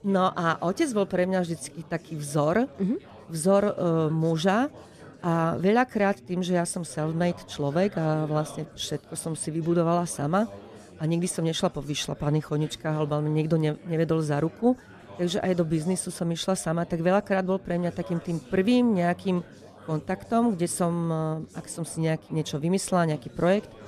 No a otec bol pre mňa vždycky taký vzor, mm-hmm. vzor e, muža. A veľakrát tým, že ja som self-made človek a vlastne všetko som si vybudovala sama a nikdy som nešla po vyšlapaných chonička, alebo mi niekto nevedol za ruku. Takže aj do biznisu som išla sama, tak veľakrát bol pre mňa takým tým prvým nejakým kontaktom, kde som, ak som si nejaký niečo vymyslela, nejaký projekt